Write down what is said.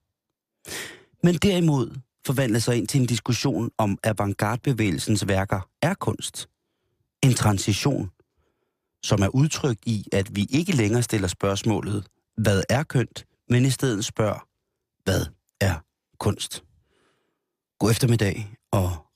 Men derimod forvandler sig ind til en diskussion om avantgardebevægelsens værker er kunst, en transition, som er udtrykt i, at vi ikke længere stiller spørgsmålet, hvad er kønt, men i stedet spørger, hvad er kunst? God eftermiddag, og